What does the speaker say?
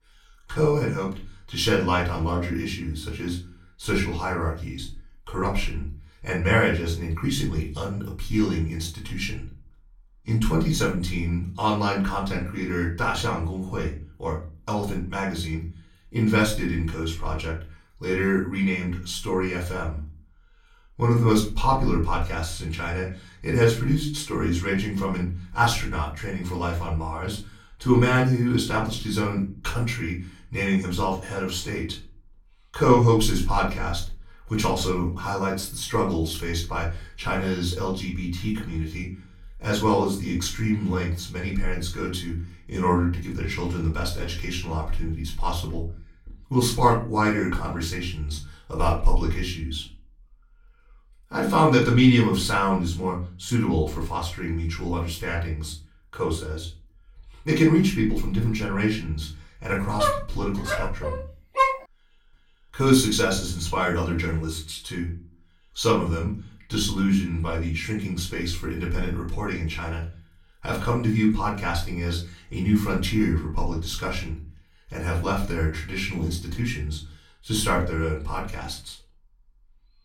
Ko had hoped to shed light on larger issues such as social hierarchies, corruption, and marriage as an increasingly unappealing institution. In 2017, online content creator Dashan Gonghui or elephant magazine invested in co's project later renamed story fm one of the most popular podcasts in china it has produced stories ranging from an astronaut training for life on mars to a man who established his own country naming himself head of state co hopes his podcast which also highlights the struggles faced by china's lgbt community as well as the extreme lengths many parents go to in order to give their children the best educational opportunities possible, will spark wider conversations about public issues. I've found that the medium of sound is more suitable for fostering mutual understandings, Coe says. It can reach people from different generations and across the political spectrum. Coe's success has inspired other journalists, too. Some of them, disillusioned by the shrinking space for independent reporting in China, have come to view podcasting as a new frontier for public discussion and have left their traditional institutions to start their own podcasts.